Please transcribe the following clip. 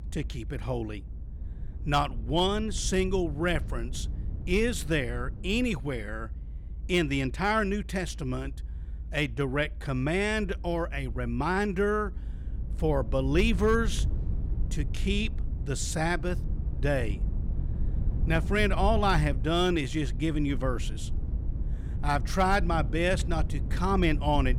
to keep it holy. Not one single reference is there anywhere in the entire New Testament a direct command or a reminder for believers to keep the Sabbath day. Now, friend, all I have done is just given you verses. I've tried my best not to comment on it